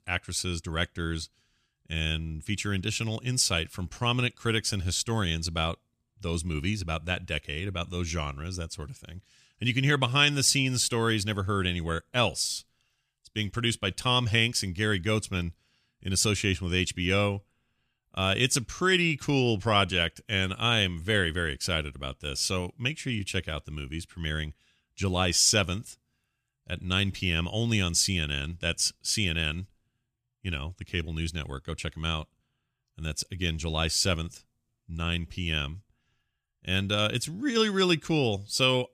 actresses, directors. And feature additional insight from prominent critics and historians about those movies, about that decade, about those genres, that sort of thing. And you can hear behind-the-scenes stories never heard anywhere else. It's being produced by Tom Hanks and Gary Goetzman in association with HBO. Uh, it's a pretty cool project, and I am very, very excited about this. So make sure you check out the movies premiering July seventh at 9 p.m. only on CNN. That's CNN. You know the cable news network. Go check them out, and that's again July seventh, nine p.m., and uh it's really really cool. So